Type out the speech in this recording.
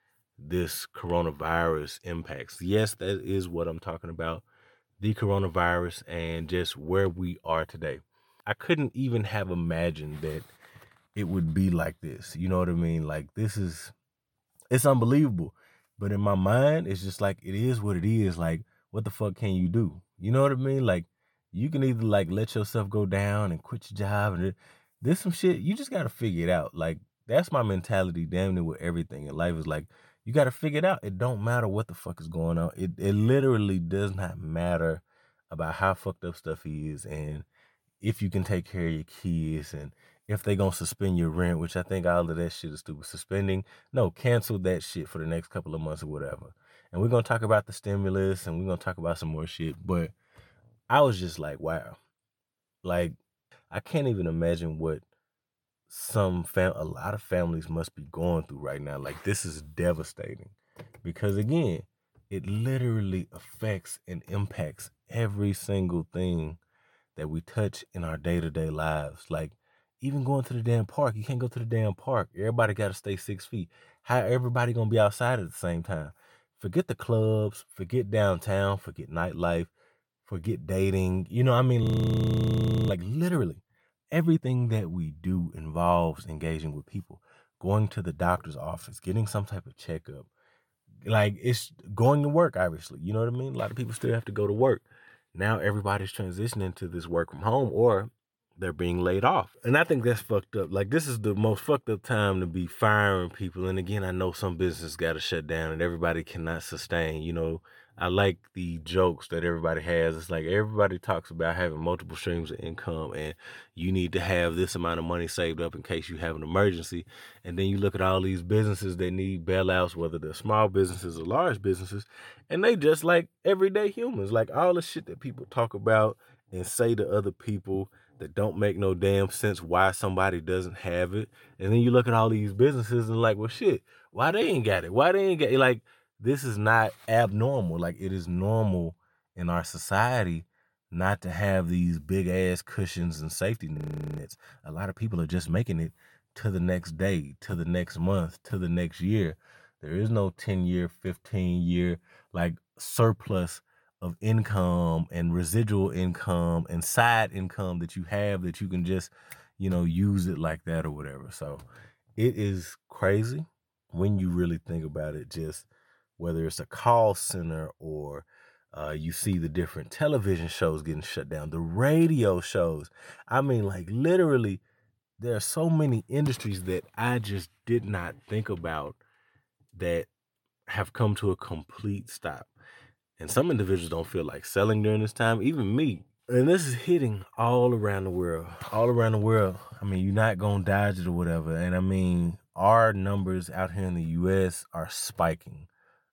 this coronavirus impacts yes that is what i'm talking about the coronavirus and just where we are today i couldn't even have imagined that it would be like this, you know what I mean? Like this is, it's unbelievable. But in my mind, it's just like it is what it is. Like what the fuck can you do? You know what I mean? Like you can either like let yourself go down and quit your job, and there's some shit you just gotta figure it out. Like that's my mentality. Damn it, with everything in life is like you gotta figure it out. It don't matter what the fuck is going on. It it literally does not matter about how fucked up stuff is, and if you can take care of your kids and. If they're gonna suspend your rent, which I think all of that shit is stupid. Suspending, no, cancel that shit for the next couple of months or whatever. And we're gonna talk about the stimulus and we're gonna talk about some more shit, but I was just like, wow. Like, I can't even imagine what some fam a lot of families must be going through right now. Like this is devastating. Because again, it literally affects and impacts every single thing that we touch in our day to day lives. Like even going to the damn park. You can't go to the damn park. Everybody gotta stay six feet. How everybody gonna be outside at the same time? Forget the clubs, forget downtown, forget nightlife, forget dating. You know what I mean? Like literally. Everything that we do involves engaging with people, going to the doctor's office, getting some type of checkup. Like it's going to work, obviously. You know what I mean? A lot of people still have to go to work. Now everybody's transitioning to this work from home or they're being laid off. And I think that's fucked up. Like, this is the most fucked up time to be firing people. And again, I know some businesses got to shut down and everybody cannot sustain. You know, I like the jokes that everybody has. It's like everybody talks about having multiple streams of income and you need to have this amount of money saved up in case you have an emergency. And then you look at all these businesses that need bailouts, whether they're small businesses or large businesses. And they just like everyday humans. Like, all the shit that people talk about and say to other people. That don't make no damn sense why somebody doesn't have it. And then you look at all these businesses and, like, well, shit, why they ain't got it? Why they ain't got it? Like, this is not abnormal. Like, it is normal in our society not to have these big ass cushions and safety nets. A lot of people are just making it to the next day, to the next month, to the next year. There is no 10 year, 15 year, like, surplus. Of income and residual income and side income that you have that you can just, you know, use it like that or whatever. So it is crazy when you really think about it, just whether it's a call center or uh, you see the different television shows getting shut down, the radio shows. I mean, like, literally, there are so many industries that I just did not think about that have come to a complete stop and some individuals don't feel like selling during this time even me and this is hitting all around the world all around the world I mean you're not going to dodge it or whatever and I mean our numbers out here in the US are spiking